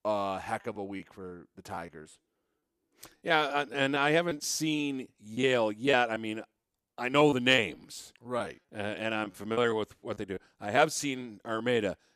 a heck of a week for the Tigers. Yeah, and I haven't seen Yale yet. I mean, I know the names. Right. And I'm familiar with what they do. I have seen Armada